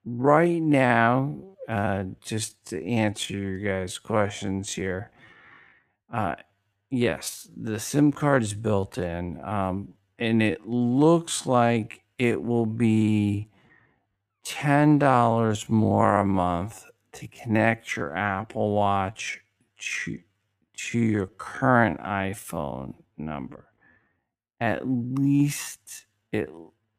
right now, uh, just to answer your guys' questions here, uh, yes, the sim card is built in, um, and it looks like it will be $10 more a month to connect your apple watch to, to your current iphone number. at least it,